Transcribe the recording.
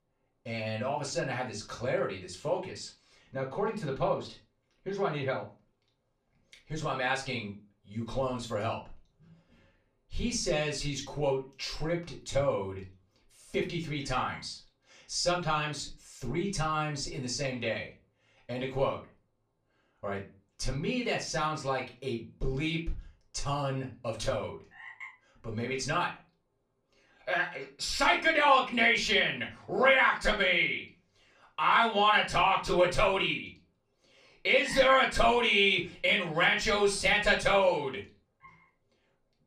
and all of a sudden I had this clarity, this focus. Now, according to the post, here's why I need help. Here's why I'm asking you clones for help. He says he's, quote, tripped toad 53 times, sometimes three times in the same day, end of quote. All right, to me, that sounds like a bleep ton of toad, but maybe it's not. Uh, psychedelic Nation, react to me. I want to talk to a toadie. Is there a toadie in Rancho Santa Toad?